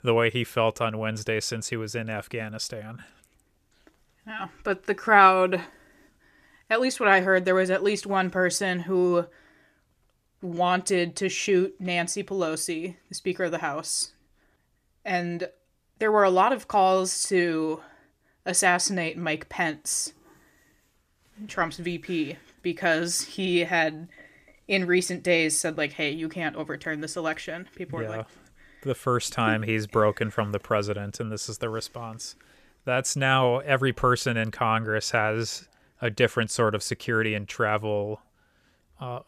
the way he felt on wednesday since he was in afghanistan Yeah, but the crowd, at least what I heard, there was at least one person who wanted to shoot Nancy Pelosi, the Speaker of the House. And there were a lot of calls to assassinate Mike Pence, Trump's VP, because he had in recent days said, like, hey, you can't overturn this election. People were like, the first time he's broken from the president, and this is the response. That's now every person in Congress has a different sort of security and travel uh,